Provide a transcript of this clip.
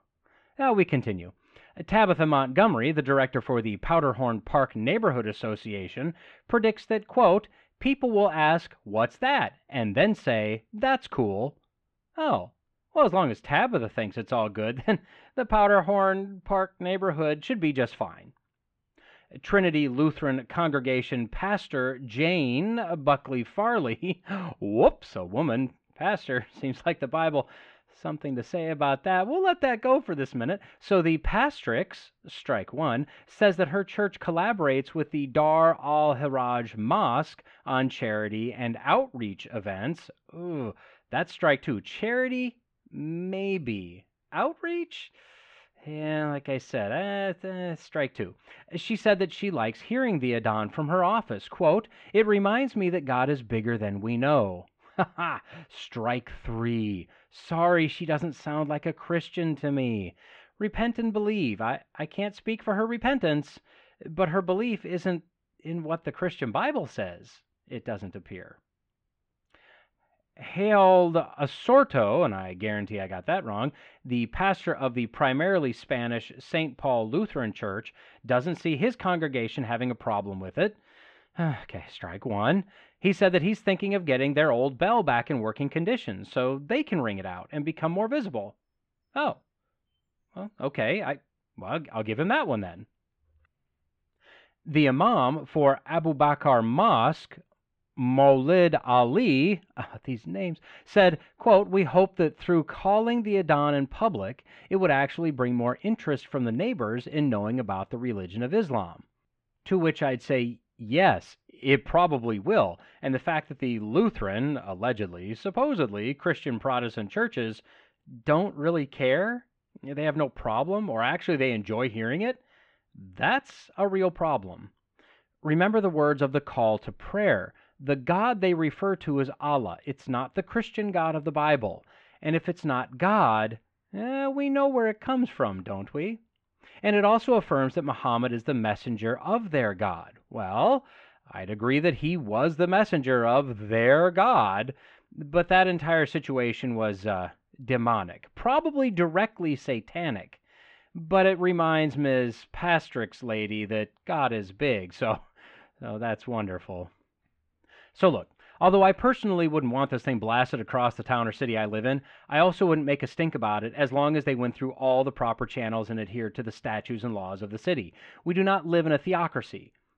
now we continue tabitha montgomery the director for the powderhorn park neighborhood association predicts that quote people will ask what's that and then say that's cool oh well as long as tabitha thinks it's all good then the powderhorn park neighborhood should be just fine trinity lutheran congregation pastor jane buckley farley whoops a woman Pastor, seems like the Bible something to say about that. We'll let that go for this minute. So the pastrix, strike one, says that her church collaborates with the Dar al Haraj Mosque on charity and outreach events. Ooh, that's strike two. Charity maybe. Outreach? Yeah, like I said, uh, th- strike two. She said that she likes hearing the Adon from her office. Quote, it reminds me that God is bigger than we know. Ha Strike three. Sorry, she doesn't sound like a Christian to me. Repent and believe. I, I can't speak for her repentance, but her belief isn't in what the Christian Bible says, it doesn't appear. Hailed a sorto, and I guarantee I got that wrong. The pastor of the primarily Spanish St. Paul Lutheran Church doesn't see his congregation having a problem with it okay strike one he said that he's thinking of getting their old bell back in working condition so they can ring it out and become more visible oh well, okay I, well, i'll i give him that one then the imam for abu bakr mosque Molid ali uh, these names said quote we hope that through calling the adhan in public it would actually bring more interest from the neighbors in knowing about the religion of islam to which i'd say Yes, it probably will. And the fact that the Lutheran, allegedly, supposedly, Christian Protestant churches don't really care, they have no problem, or actually they enjoy hearing it, that's a real problem. Remember the words of the call to prayer. The God they refer to is Allah. It's not the Christian God of the Bible. And if it's not God, eh, we know where it comes from, don't we? And it also affirms that Muhammad is the messenger of their God. Well, I'd agree that he was the messenger of their God, but that entire situation was uh, demonic, probably directly satanic. But it reminds Ms. Pastrick's lady that God is big, so oh, that's wonderful. So, look. Although I personally wouldn't want this thing blasted across the town or city I live in, I also wouldn't make a stink about it as long as they went through all the proper channels and adhered to the statutes and laws of the city. We do not live in a theocracy.